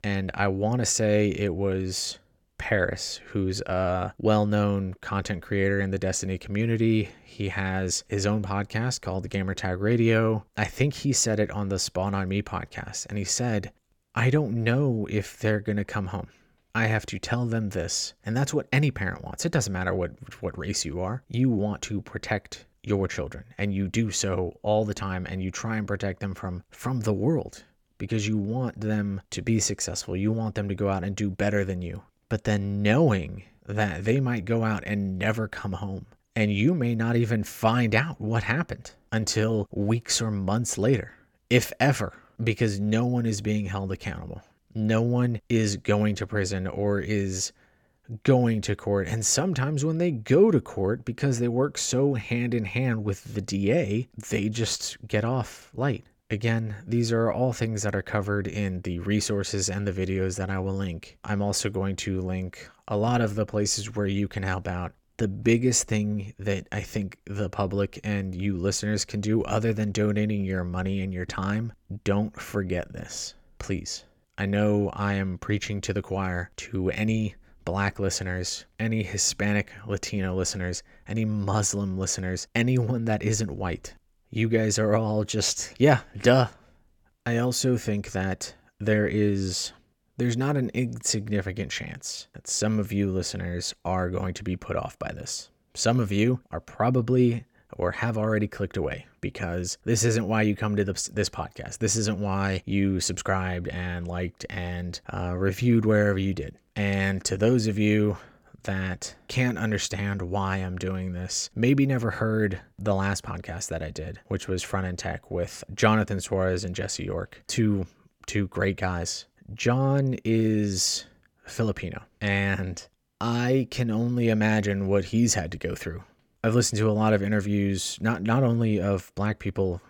And I wanna say it was. Paris, who's a well-known content creator in the Destiny community. He has his own podcast called The Gamer Tag Radio. I think he said it on the Spawn on Me podcast. And he said, I don't know if they're gonna come home. I have to tell them this. And that's what any parent wants. It doesn't matter what what race you are, you want to protect your children, and you do so all the time and you try and protect them from, from the world because you want them to be successful. You want them to go out and do better than you. But then knowing that they might go out and never come home. And you may not even find out what happened until weeks or months later, if ever, because no one is being held accountable. No one is going to prison or is going to court. And sometimes when they go to court, because they work so hand in hand with the DA, they just get off light. Again, these are all things that are covered in the resources and the videos that I will link. I'm also going to link a lot of the places where you can help out. The biggest thing that I think the public and you listeners can do, other than donating your money and your time, don't forget this. Please. I know I am preaching to the choir, to any black listeners, any Hispanic, Latino listeners, any Muslim listeners, anyone that isn't white. You guys are all just, yeah, duh. I also think that there is, there's not an insignificant chance that some of you listeners are going to be put off by this. Some of you are probably or have already clicked away because this isn't why you come to the, this podcast. This isn't why you subscribed and liked and uh, reviewed wherever you did. And to those of you, that can't understand why i'm doing this maybe never heard the last podcast that i did which was front End tech with jonathan suarez and jesse york two two great guys john is filipino and i can only imagine what he's had to go through i've listened to a lot of interviews not not only of black people